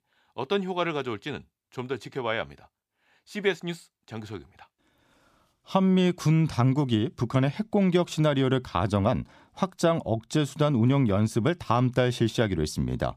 어떤 효과를 가져올지는 좀더 지켜봐야 합니다. CBS 뉴스 장규석입니다. 한미 군 당국이 북한의 핵공격 시나리오를 가정한 확장 억제 수단 운영 연습을 다음 달 실시하기로 했습니다.